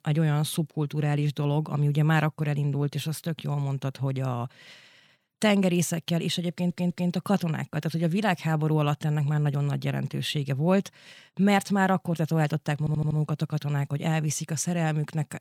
egy olyan szubkulturális dolog, ami ugye már akkor elindult, és azt tök jól mondtad, hogy a, tengerészekkel és egyébként a katonákkal. Tehát, hogy a világháború alatt ennek már nagyon nagy jelentősége volt, mert már akkor adták magukat a katonák, hogy elviszik a, szerelmüknek,